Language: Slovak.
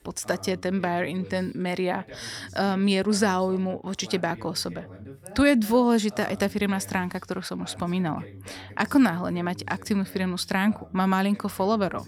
podstate ten buyer intent meria um, mieru záujmu voči tebe ako osobe. Tu je dôležitá aj tá firmná stránka, ktorú som už spomínala. Ako náhle nemáte aktívnu firmnú stránku, má malinko followerov,